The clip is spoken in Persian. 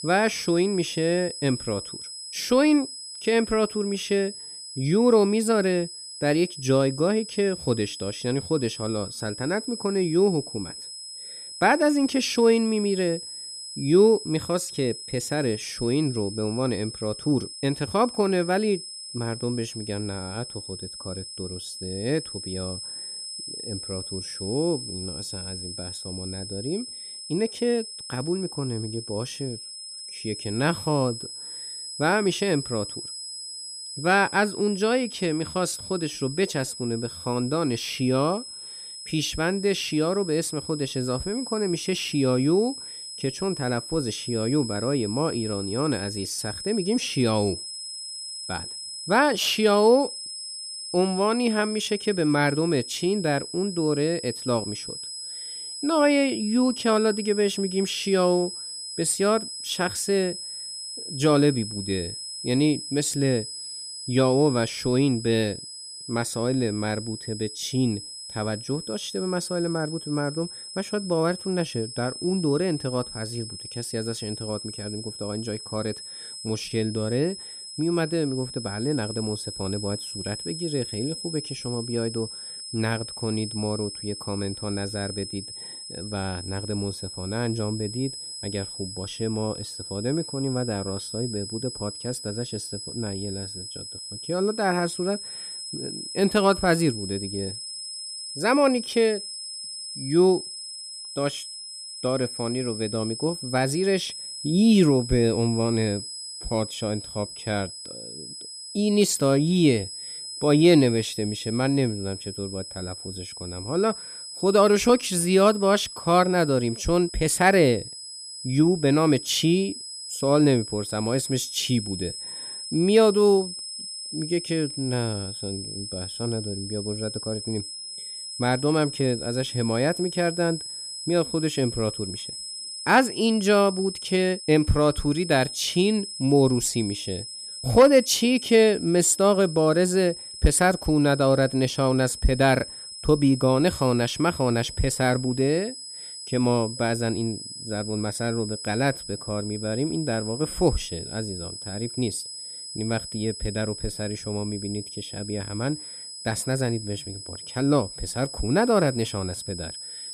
و شوین میشه امپراتور شوین که امپراتور میشه یو رو میذاره در یک جایگاهی که خودش داشت یعنی خودش حالا سلطنت میکنه یو حکومت بعد از اینکه شوین میمیره یو میخواست که پسر شوین رو به عنوان امپراتور انتخاب کنه ولی مردم بهش میگن نه تو خودت کارت درسته تو بیا امپراتور شو این اصلا از این بحث ما نداریم اینه که قبول میکنه میگه باشه کیه که نخواد و میشه امپراتور و از اونجایی که میخواست خودش رو بچسبونه به خاندان شیا پیشوند شیا رو به اسم خودش اضافه میکنه میشه شیایو که چون تلفظ شیایو برای ما ایرانیان عزیز سخته میگیم شیاو بله و شیاو عنوانی هم میشه که به مردم چین در اون دوره اطلاق میشد این آقای یو که حالا دیگه بهش میگیم شیاو بسیار شخص جالبی بوده یعنی مثل یاو و شوین به مسائل مربوط به چین توجه داشته به مسائل مربوط به مردم و شاید باورتون نشه در اون دوره انتقاد پذیر بوده کسی ازش انتقاد میکردیم می گفت آقا اینجای کارت مشکل داره می اومده می گفته بله نقد منصفانه باید صورت بگیره خیلی خوبه که شما بیاید و نقد کنید ما رو توی کامنت ها نظر بدید و نقد منصفانه انجام بدید اگر خوب باشه ما استفاده میکنیم و در راستای بهبود پادکست ازش استفاده نه یه لحظه جد که حالا در هر صورت انتقاد پذیر بوده دیگه زمانی که یو داشت دار فانی رو ودا می گفت وزیرش یی رو به عنوان پادشاه انتخاب کرد این نیست ایه با یه نوشته میشه من نمیدونم چطور باید تلفظش کنم حالا خدا رو شکر زیاد باش کار نداریم چون پسر یو به نام چی سوال نمیپرسم ما اسمش چی بوده میاد و میگه که نه اصلا بحثا نداریم بیا برو رد کارت مردمم که ازش حمایت میکردند میاد خودش امپراتور میشه از اینجا بود که امپراتوری در چین موروسی میشه خود چی که مستاق بارز پسر کو ندارد نشان از پدر تو بیگانه خانش مخانش پسر بوده که ما بعضا این زربون مسر رو به غلط به کار میبریم این در واقع فحشه عزیزان تعریف نیست این وقتی یه پدر و پسری شما میبینید که شبیه همان دست نزنید بهش میگه کلا پسر کو ندارد نشان از پدر